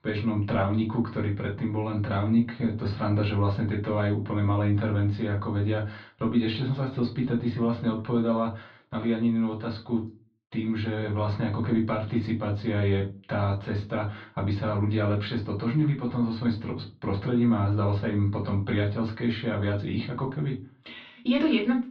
bežnom trávniku, ktorý predtým bol len trávnik. Je to sranda, že vlastne tieto aj úplne malé intervencie, ako vedia robiť. Ešte som sa chcel spýtať, ty si vlastne odpovedala na Lianininu otázku tým, že vlastne ako keby participácia je tá cesta, aby sa ľudia lepšie stotožnili potom so svojím prostredím a zdalo sa im potom priateľskejšie a viac ich ako keby? Je to jedna